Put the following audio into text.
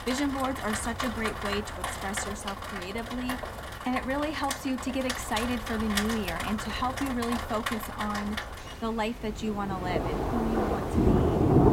Vision boards are such a great way to express yourself creatively, and it really helps you to get excited for the new year and to help you really focus on the life that you want to live and who you want to be